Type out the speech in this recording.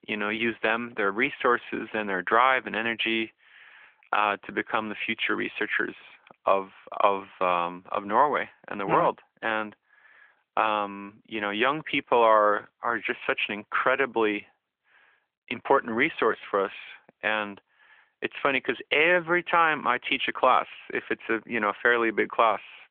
you know use them, their resources and their drive and energy, uh, to become the future researchers of of um, of Norway and the yeah. world. And um, you know, young people are are just such an incredibly important resource for us. And it's funny because every time I teach a class, if it's a you know fairly big class,